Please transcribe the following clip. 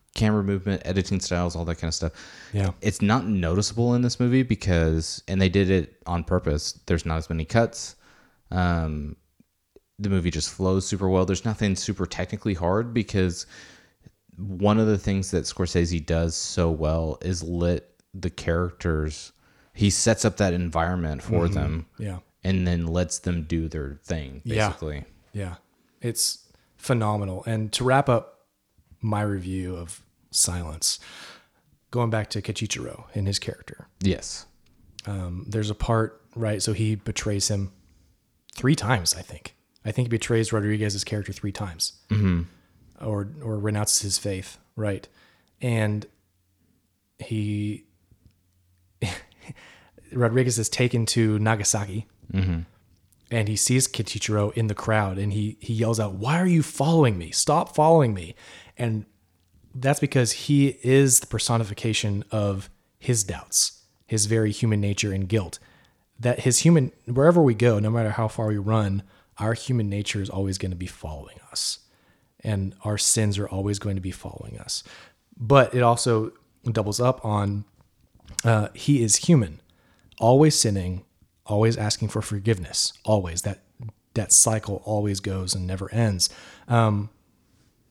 Camera movement, editing styles, all that kind of stuff. Yeah, it's not noticeable in this movie because, and they did it on purpose. There's not as many cuts. Um, the movie just flows super well. There's nothing super technically hard because one of the things that Scorsese does so well is lit the characters. He sets up that environment for mm-hmm. them. Yeah, and then lets them do their thing. Basically. Yeah, yeah, it's phenomenal. And to wrap up. My review of Silence, going back to Kachichiro and his character. Yes, Um, there's a part right. So he betrays him three times. I think. I think he betrays Rodriguez's character three times, mm-hmm. or or renounces his faith. Right, and he Rodriguez is taken to Nagasaki, mm-hmm. and he sees Kachichiro in the crowd, and he he yells out, "Why are you following me? Stop following me!" And that's because he is the personification of his doubts, his very human nature and guilt. That his human, wherever we go, no matter how far we run, our human nature is always going to be following us, and our sins are always going to be following us. But it also doubles up on—he uh, is human, always sinning, always asking for forgiveness, always. That that cycle always goes and never ends. Um,